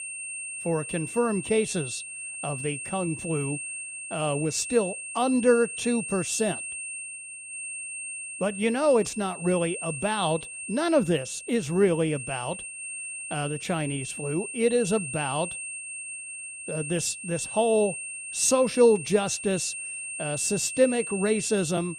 for confirmed cases of the Kung flu uh, was still under two percent. But you know, it's not really about, none of this is really about uh, the Chinese flu. It is about uh, this this whole social justice, uh, systemic racism,